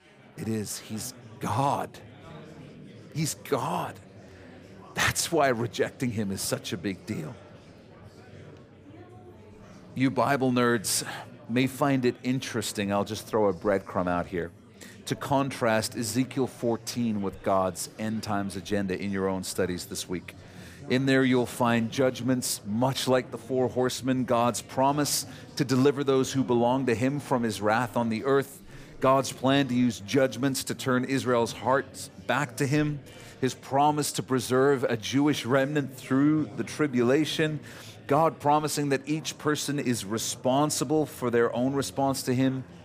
It is, He's God. He's God. That's why rejecting him is such a big deal. You Bible nerds may find it interesting. I'll just throw a breadcrumb out here to contrast Ezekiel 14 with God's end times agenda in your own studies this week. In there, you'll find judgments, much like the four horsemen, God's promise to deliver those who belong to him from his wrath on the earth. God's plan to use judgments to turn Israel's hearts back to him, his promise to preserve a Jewish remnant through the tribulation, God promising that each person is responsible for their own response to him,